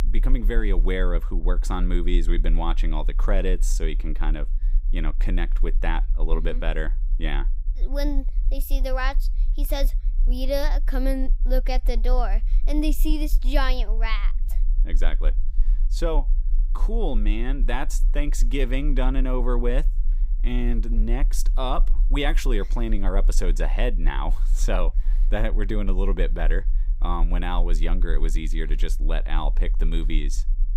becoming very aware of who works on movies we've been watching all the credits so you can kind of you know connect with that a little mm-hmm. bit better yeah when they see the rats he says rita come and look at the door and they see this giant rat exactly so cool man that's thanksgiving done and over with and next up we actually are planning our episodes ahead now so that we're doing a little bit better. Um, when Al was younger, it was easier to just let Al pick the movies,